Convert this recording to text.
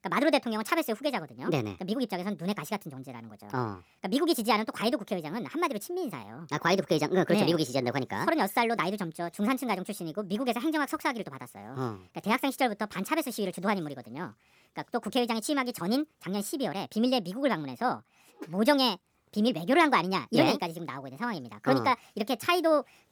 마두로 대통령은 차베스의 후계자거든요. 그러니까 미국 입장에서는 눈에 가시 같은 존재라는 거죠. 어. 그니까 미국이 지지하는 또 과이도 국회의장은 한마디로 친민사예요 아, 과이도 국회의장, 응, 그렇죠. 네. 미국이 지지한다고 하니까. 3 6 살로 나이도 젊죠. 중산층 가정 출신이고 미국에서 행정학 석사학위를 또 받았어요. 어. 그니까 대학생 시절부터 반차베스 시위를 주도한 인물이거든요. 그니또 그러니까 국회의장에 취임하기 전인 작년 12월에 비밀리 미국을 방문해서 모정의 비밀 외교를 한거 아니냐 이런 예. 얘기까지 지금 나오고 있는 상황입니다. 그러니까 어. 이렇게 차이도